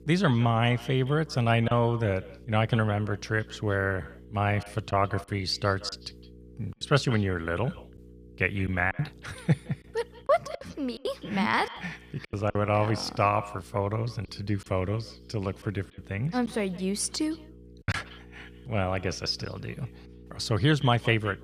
these are my favorites. And I know that, you know, I can remember trips where my photography starts to, especially when you're little, get you mad. Of me mad because I would always no. stop for photos and to do photos to look for different things. I'm so used to well, I guess I still do. So, here's my favorite